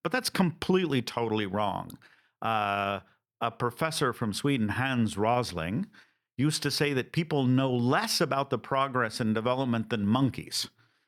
But that's completely, totally wrong. Uh, a professor from Sweden, Hans Rosling, used to say that people know less about the progress and development than monkeys